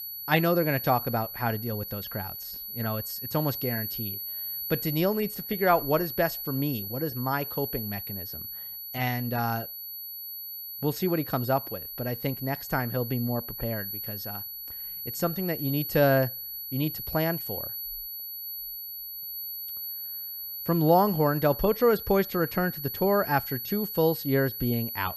I know they're going to talk about how to deal with those crowds. You know, it's, it's almost guaranteed. But Daniil needs to figure out what is best for me. What is my coping mechanism? And, uh, We'll see what he comes up with, but I think next time he'll be more prepared because uh, it's something that you need to you need to plan for. From Longhorn, Del Potro is poised to return to the tour after two full years being